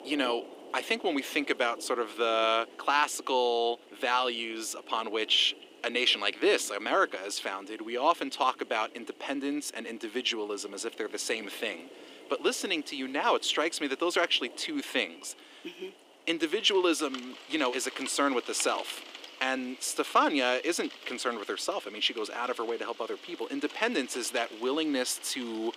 you know, I think when we think about sort of the classical values upon which a nation like this america is founded we often talk about independence and individualism as if they're the same thing but listening to you now it strikes me that those are actually two things mm-hmm. individualism you know is a concern with the self and stefania isn't concerned with herself i mean she goes out of her way to help other people independence is that willingness to